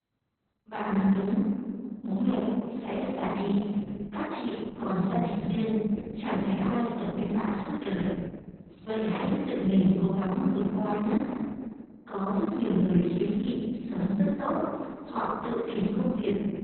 bạn nói đúng bố mẹ sẽ già đi các chị còn gia đình riêng chẳng thấy ai ở bên bạn suốt đời vậy hãy tự mình cố gắng vượt qua nhé có rất nhiều người khiếm thị sống rất tốt họ tự tìm công việc